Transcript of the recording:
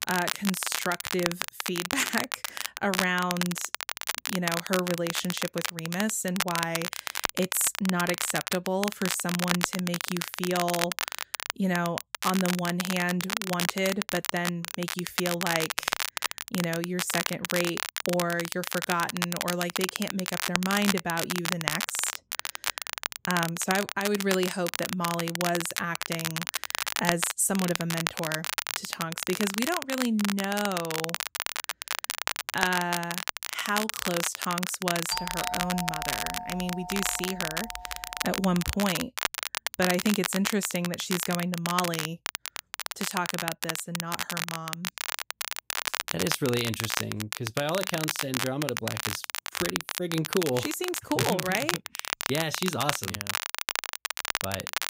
uh, constructive feedback around, you know, her relationship with Remus and why it's not acceptable for someone to make you feel, you know, on the one hand wanted, but then make you feel like, you know, you're second rate or you're forgotten or like they can't make up their mind about you the next. Um, so I, I would really hope that Molly was acting as somewhat of a mentor to Tonks because we don't really know uh how close Tonks was to her own mother. I mean, we do see her at one point, but I think it's interesting that she's going to Molly to talk about this and not her mom. That is really interesting cuz by all accounts, Andromeda Black is pretty friggin' cool. She seems cool, right? yeah, she's awesome. Yeah. But